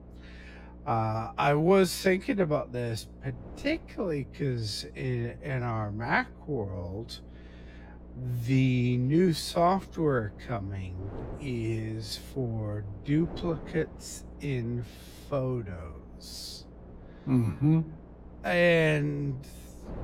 I was thinking about this, particularly because in, in our Mac world, the new software coming is for duplicates in photos, mm-hmm. and